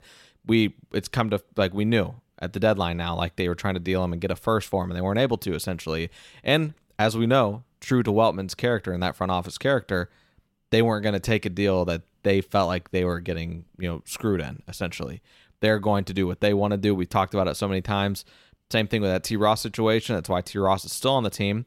we, it's come to like we knew at the deadline now, like they were trying to deal him and get a first form, and they weren't able to essentially. And as we know, true to Weltman's character and that front office character, they weren't going to take a deal that they felt like they were getting, you know, screwed in essentially. They're going to do what they want to do. We've talked about it so many times. Same thing with that T Ross situation. That's why T Ross is still on the team.